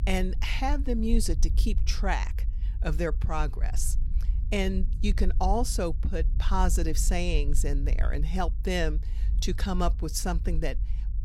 and have them use it to keep track of their progress. And you can also put positive sayings in there and help them to come up with something that